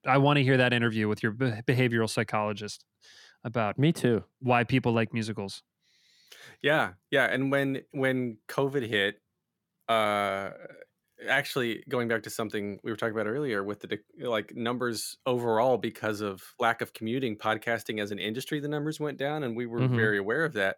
I want to hear that interview with your behavioral psychologist about me too. Why people like musicals. Yeah. Yeah, and when when COVID hit, uh actually going back to something we were talking about earlier with the de- like numbers overall because of lack of commuting, podcasting as an industry the numbers went down and we were mm-hmm. very aware of that.